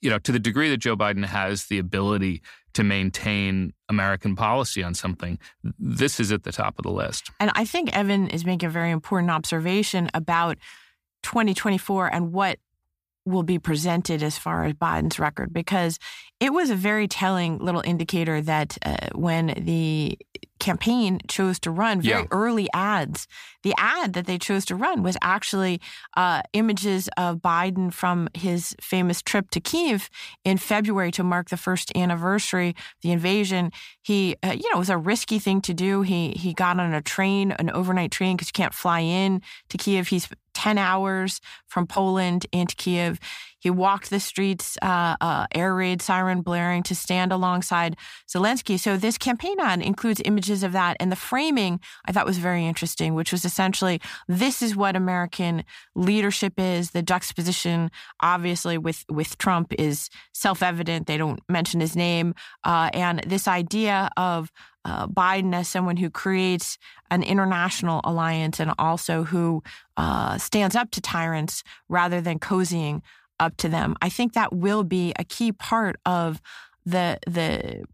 know, to the degree that Joe Biden has the ability to maintain American policy on something, this is at the top of the list. And I think Evan is making a very important observation about 2024 and what will be presented as far as Biden's record because it was a very telling little indicator that uh, when the campaign chose to run very yeah. early ads, the ad that they chose to run was actually uh, images of Biden from his famous trip to Kiev in February to mark the first anniversary of the invasion. He, uh, you know, it was a risky thing to do. He, he got on a train, an overnight train, because you can't fly in to Kiev. He's 10 hours from Poland into Kiev. He walked the streets, uh, uh, air raid siren blaring to stand alongside Zelensky. So this campaign ad includes images of that. And the framing, I thought, was very interesting, which was this essentially this is what American leadership is the juxtaposition obviously with with Trump is self-evident they don't mention his name uh, and this idea of uh, Biden as someone who creates an international alliance and also who uh, stands up to tyrants rather than cozying up to them I think that will be a key part of the the